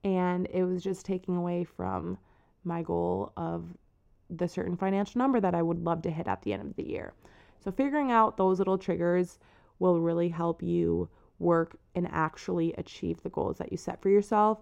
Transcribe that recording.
And it was just taking away from my goal of the certain financial number that I would love to hit at the end of the year. So, figuring out those little triggers will really help you work and actually achieve the goals that you set for yourself.